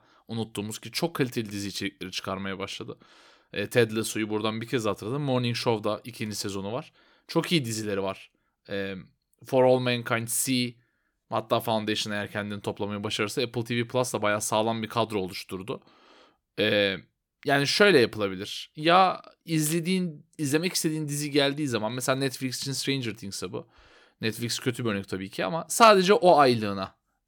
unuttuğumuz ki çok kaliteli dizi içerikleri çıkarmaya başladı. Ee, Ted Lasso'yu buradan bir kez hatırladım Morning Show'da ikinci sezonu var. Çok iyi dizileri var ee, For All Mankind, Sea hatta Foundation eğer kendini toplamayı başarırsa Apple TV Plus da bayağı sağlam bir kadro oluşturdu. Ee, yani şöyle yapılabilir ya izlediğin izlemek istediğin dizi geldiği zaman mesela Netflix için Stranger Things'a bu. Netflix kötü bir örnek tabii ki ama sadece o aylığına